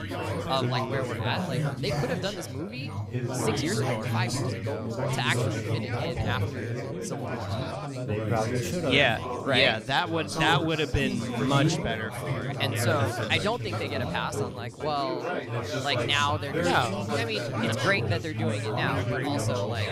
of like mm-hmm. where we're at. Like they could have done this movie 6 years ago or 5 years ago to actually fit it in after Civil War. They probably should have. Yeah, right. Yeah, that would that would have been much better for it. And yeah. so yeah. I don't think they get a pass on like, well, like now they're doing no. it i mean it's no. great that they're doing it now but also